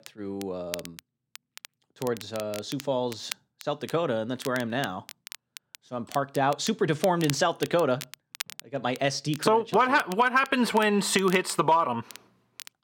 through um, towards uh, Sioux Falls, South Dakota, and that's where I am now. So I'm parked out, super deformed in South Dakota. I got my SD card. So crunch, what, ha- what happens when Sue hits the bottom?